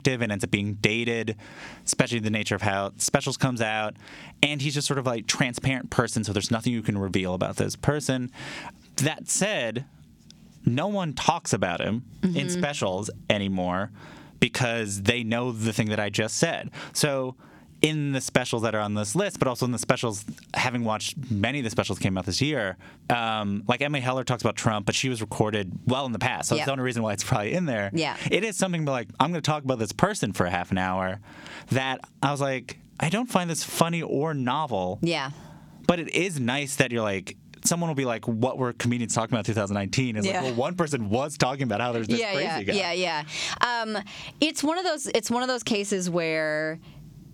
and ends up being dated, especially the nature of how specials comes out. And he's just sort of like transparent person, so there's nothing you can reveal about this person. That said, no one talks about him mm-hmm. in specials anymore. Because they know the thing that I just said. So, in the specials that are on this list, but also in the specials, having watched many of the specials came out this year, um, like Emily Heller talks about Trump, but she was recorded well in the past. So it's yep. the only reason why it's probably in there. Yeah, it is something. But like, I'm going to talk about this person for a half an hour. That I was like, I don't find this funny or novel. Yeah, but it is nice that you're like. Someone will be like, what were comedians talking about in 2019? It's like, yeah. well, one person was talking about how there's this yeah, crazy yeah, guy. Yeah, yeah. yeah. Um, it's one of those it's one of those cases where